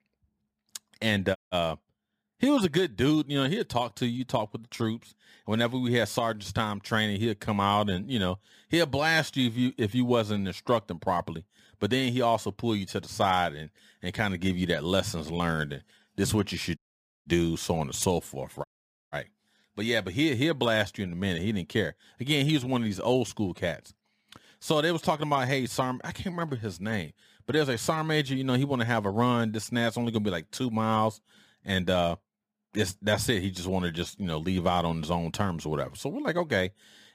And uh he was a good dude. You know, he'd talk to you, talk with the troops. Whenever we had sergeant's time training, he will come out and, you know, he will blast you if you if you wasn't instructing properly. But then he also pull you to the side and, and kind of give you that lessons learned. and This is what you should do. So on and so forth. Right. But yeah, but he'll, he'll blast you in a minute. He didn't care. Again, he was one of these old school cats. So they was talking about, hey, Sarma, I can't remember his name, but there's a sergeant major. You know, he want to have a run. This snaps only going to be like two miles. And uh it's, that's it. He just wanted to just, you know, leave out on his own terms or whatever. So we're like, OK.